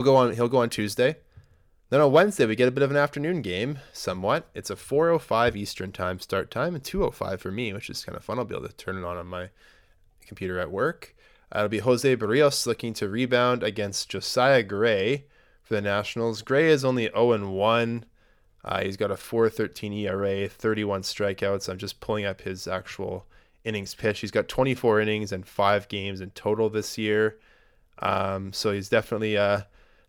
go on. He'll go on Tuesday. Then on Wednesday we get a bit of an afternoon game. Somewhat, it's a 4:05 Eastern Time start time and 2:05 for me, which is kind of fun. I'll be able to turn it on on my computer at work. Uh, it'll be Jose Barrios looking to rebound against Josiah Gray. For the Nationals, Gray is only 0 and 1. Uh, he's got a 4.13 ERA, 31 strikeouts. I'm just pulling up his actual innings pitch. He's got 24 innings and five games in total this year. Um, so he's definitely uh,